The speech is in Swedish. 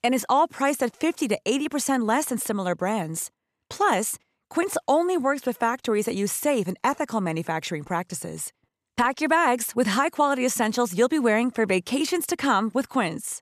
And is all priced at 50 to 80% less than similar brands. Plus, Quince only works with factories that use safe and ethical manufacturing practices pack your bags with high quality essentials you'll be wearing for vacations to come with quince